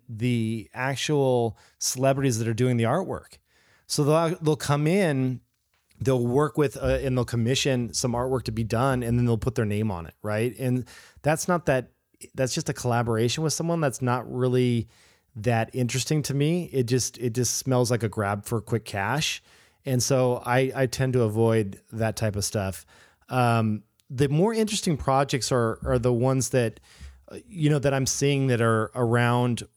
the actual celebrities that are doing the artwork so they'll, they'll come in They'll work with uh, and they'll commission some artwork to be done, and then they'll put their name on it, right? And that's not that. That's just a collaboration with someone that's not really that interesting to me. It just it just smells like a grab for quick cash, and so I I tend to avoid that type of stuff. Um, the more interesting projects are are the ones that, you know, that I'm seeing that are around